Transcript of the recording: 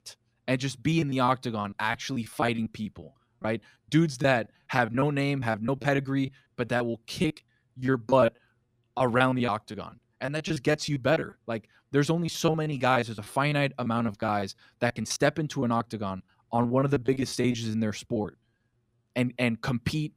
and just be in the octagon actually fighting people, right? Dudes that have no name, have no pedigree, but that will kick your butt around the octagon and that just gets you better like there's only so many guys there's a finite amount of guys that can step into an octagon on one of the biggest stages in their sport and and compete